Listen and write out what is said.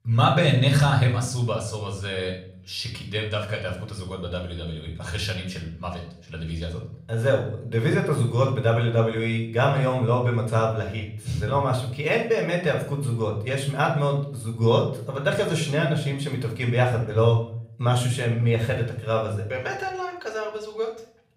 מה בעיניך הם עשו בעשור הזה שקידם דווקא את האבקות הזוגות ב-WWE, אחרי שנים של מוות של הדיוויזיה הזאת? אז זהו, דיוויזיית הזוגות ב-WWE גם היום לא במצב להיט, זה לא משהו, כי אין באמת האבקות זוגות, יש מעט מאוד זוגות, אבל דרך כלל זה שני אנשים שמתאבקים ביחד ולא משהו שמייחד את הקרב הזה. באמת אין להם כזה הרבה זוגות?